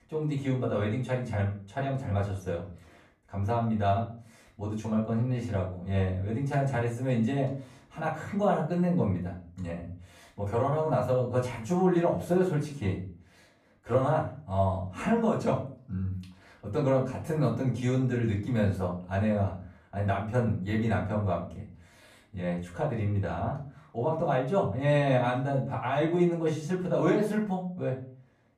쫑디 기운받아 웨딩 촬영 잘, 촬영 잘 마쳤어요. 감사합니다. 모두 주말 권 힘내시라고. 예. 웨딩 촬영 잘했으면 이제 하나 큰거 하나 끝낸 겁니다. 예. 뭐 결혼하고 나서 그거 잔주볼 일은 없어요, 솔직히. 그러나, 어, 하는 거죠. 음. 어떤 그런 같은 어떤 기운들을 느끼면서 아내와, 아니 남편, 예비 남편과 함께. 예. 축하드립니다. 오방떡 알죠? 예. 안다 알고 있는 것이 슬프다. 왜 슬퍼?